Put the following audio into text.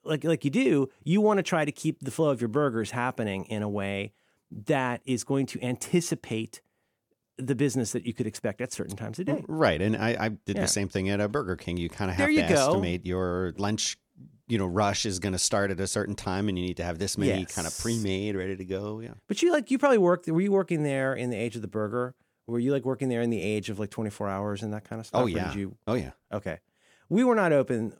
like like you do, you want to try to keep the flow of your burgers happening in a way that is going to anticipate the business that you could expect at certain times of day. Well, right. And I, I did yeah. the same thing at a Burger King. You kind of have you to go. estimate your lunch, you know, rush is going to start at a certain time and you need to have this many yes. kind of pre-made ready to go. Yeah. But you like, you probably worked, were you working there in the age of the burger? Were you like working there in the age of like 24 hours and that kind of stuff? Oh yeah. Did you... Oh yeah. Okay. We were not open. I